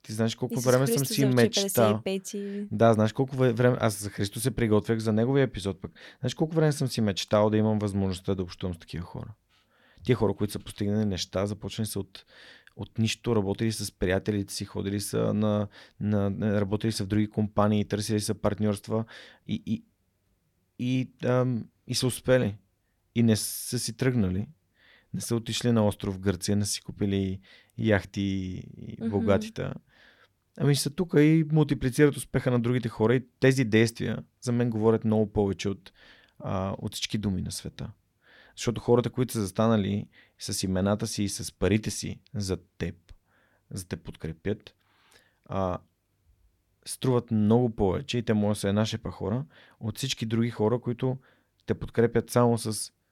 ти знаеш колко и време съм си мечтал. и... Да, знаеш колко време. Аз за Христос се приготвях за неговия епизод пък. Знаеш колко време съм си мечтал да имам възможността да общувам с такива хора? Ти хора, които са постигнали неща, започнали са от... от нищо, работили са с приятелите си, ходили са, на... На... На... работили са в други компании, търсили са партньорства и. и... И, а, и са успели и не са си тръгнали, не са отишли на остров Гърция, не си купили яхти и богатите. ами са тука и мултиплицират успеха на другите хора и тези действия за мен говорят много повече от, а, от всички думи на света, защото хората, които са застанали с имената си и с парите си за теб, за те подкрепят, а... Струват много повече, и те може да са е наши хора от всички други хора, които те подкрепят само с